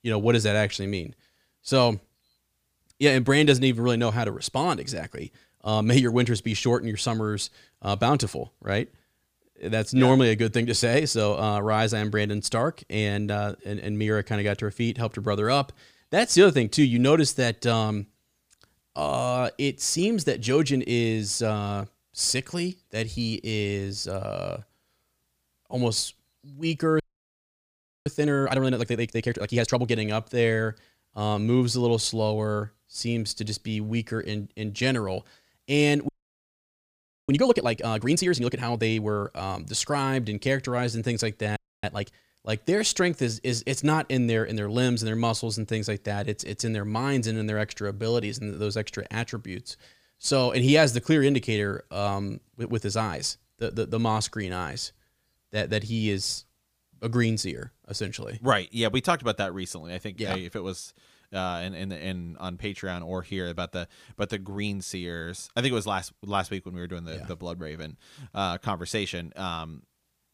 You know, what does that actually mean? So yeah, and Brand doesn't even really know how to respond exactly. Uh, may your winters be short and your summers uh, bountiful, right? That's yeah. normally a good thing to say. So, uh, rise. I am Brandon Stark, and uh, and, and Mira kind of got to her feet, helped her brother up. That's the other thing too. You notice that um, uh, it seems that Jojen is uh, sickly; that he is uh, almost weaker, thinner. I don't really know. Like they, they, they character. Like he has trouble getting up there, uh, moves a little slower. Seems to just be weaker in, in general, and when you go look at like uh, green seers and you look at how they were um, described and characterized and things like that, like like their strength is, is it's not in their in their limbs and their muscles and things like that. It's it's in their minds and in their extra abilities and th- those extra attributes. So and he has the clear indicator um, with, with his eyes, the, the the moss green eyes, that that he is a green seer essentially. Right. Yeah, we talked about that recently. I think yeah. uh, if it was. Uh, and in in on Patreon or here about the but the Green Seers. I think it was last last week when we were doing the, yeah. the Blood Raven uh, conversation. Um,